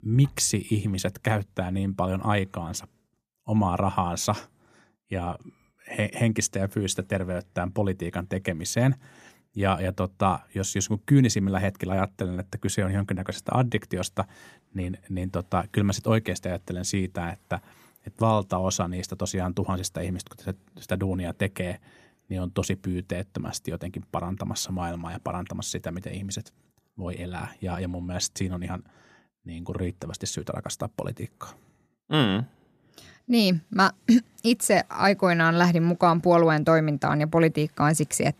miksi ihmiset käyttää niin paljon aikaansa omaa rahaansa ja he, henkistä ja fyysistä terveyttään politiikan tekemiseen. Ja, ja tota, jos, jos kyynisimmillä hetkellä ajattelen, että kyse on jonkinnäköisestä addiktiosta, niin, niin tota, kyllä mä sitten oikeasti ajattelen siitä, että että valtaosa niistä tosiaan tuhansista ihmistä, kun sitä, sitä duunia tekee, niin on tosi pyyteettömästi jotenkin parantamassa maailmaa ja parantamassa sitä, miten ihmiset voi elää. Ja mun mielestä siinä on ihan niin kuin riittävästi syytä rakastaa politiikkaa. Mm. Niin, mä itse aikoinaan lähdin mukaan puolueen toimintaan ja politiikkaan siksi,